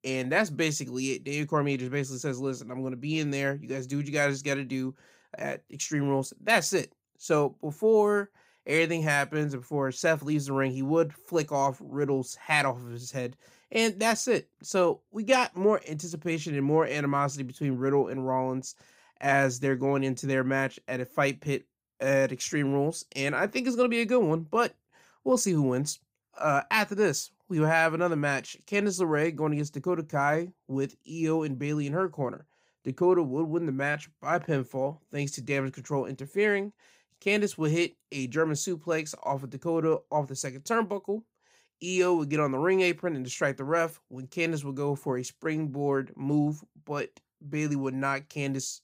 And that's basically it. David Cormier just basically says, listen, I'm gonna be in there. You guys do what you guys gotta do at Extreme Rules. That's it. So before everything happens, before Seth leaves the ring, he would flick off Riddle's hat off of his head. And that's it. So we got more anticipation and more animosity between Riddle and Rollins as they're going into their match at a fight pit. At Extreme Rules, and I think it's gonna be a good one, but we'll see who wins. Uh, after this, we have another match Candace LeRae going against Dakota Kai with EO and Bailey in her corner. Dakota would win the match by pinfall thanks to damage control interfering. Candace will hit a German suplex off of Dakota off the second turnbuckle. EO would get on the ring apron and distract the ref when Candace would go for a springboard move, but Bailey would knock Candace